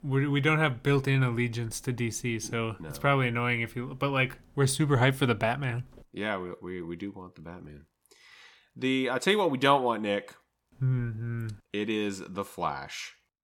we we don't have built-in allegiance to dc so no. it's probably annoying if you but like we're super hyped for the batman yeah we we, we do want the batman the i'll tell you what we don't want nick mm-hmm. it is the flash